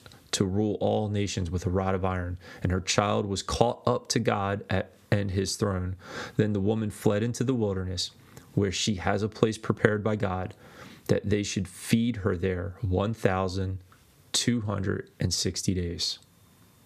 to rule all nations with a rod of iron, and her child was caught up to God at, and his throne. Then the woman fled into the wilderness, where she has a place prepared by God that they should feed her there 1260 days.